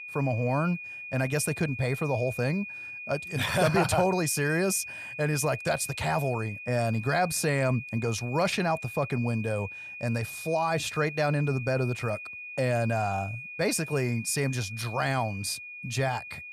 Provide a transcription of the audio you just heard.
from a horn. And I guess they couldn't pay for the whole thing. Uh, it, that'd be a totally serious. And he's like, that's the cavalry. And he grabs Sam and goes rushing out the fucking window. And they fly straight down into the bed of the truck. And uh, basically, Sam just drowns. Jack